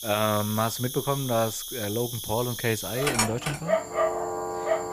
Ähm, hast du mitbekommen, dass Logan Paul und KSI in Deutschland waren?